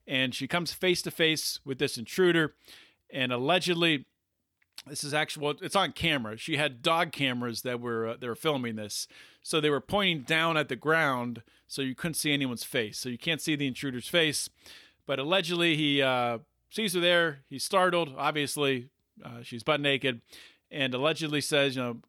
and she comes face to face with this intruder and allegedly this is actual, it's on camera she had dog cameras that were uh, they were filming this so they were pointing down at the ground so you couldn't see anyone's face so you can't see the intruder's face but allegedly he uh, sees her there he's startled obviously uh, she's butt naked and allegedly says you know